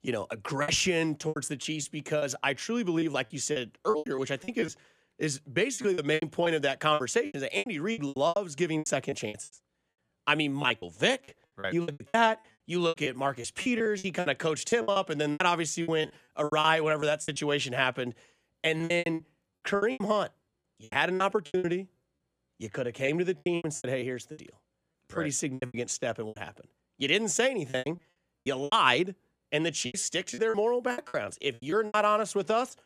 You know, aggression towards the Chiefs because I truly believe, like you said earlier, which I think is is basically the main point of that conversation, is that Andy Reid loves giving second chances. I mean, Michael Vick, right. you look at that, you look at Marcus Peters, he kind of coached him up, and then that obviously went awry whenever that situation happened. And then Kareem Hunt, you had an opportunity, you could have came to the team and said, Hey, here's the deal. Pretty right. significant step in what happened. You didn't say anything, you lied. And the Chiefs stick to their moral backgrounds. If you're not honest with us,